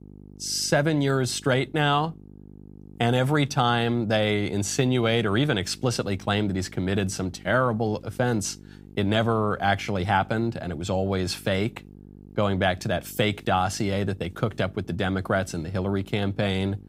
seven years straight now. And every time they insinuate or even explicitly claim that he's committed some terrible offense, it never actually happened. And it was always fake. Going back to that fake dossier that they cooked up with the Democrats in the Hillary campaign.